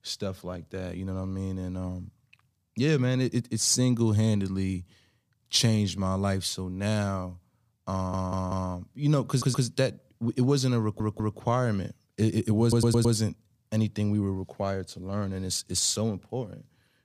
stuff like that you know what i mean and um, yeah man it, it single-handedly changed my life so now um, you know because that it wasn't a requirement it, it wasn't anything we were required to learn and it's, it's so important